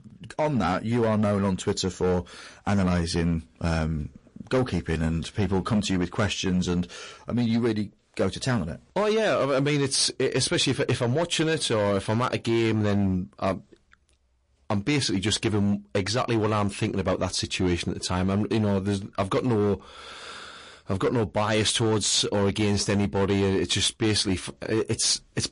on that. You are known on Twitter for analyzing um, goalkeeping, and people come to you with questions. And I mean, you really. Go to town on it oh yeah I mean it's especially if, if I'm watching it or if I'm at a game then I'm, I'm basically just given exactly what I'm thinking about that situation at the time I'm you know there's I've got no I've got no bias towards or against anybody it's just basically it's it's